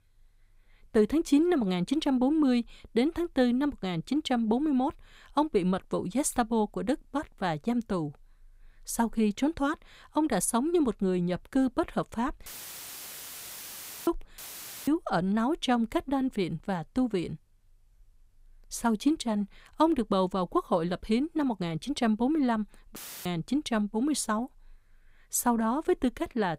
Từ tháng 9 năm 1940 đến tháng 4 năm 1941, ông bị mật vụ Gestapo của Đức bắt và giam tù. Sau khi trốn thoát, ông đã sống như một người nhập cư bất hợp pháp thúc, yếu ở náu trong các đơn viện và tu viện. Sau chiến tranh, ông được bầu vào Quốc hội lập hiến năm 1945 và 1946. Sau đó, với tư cách là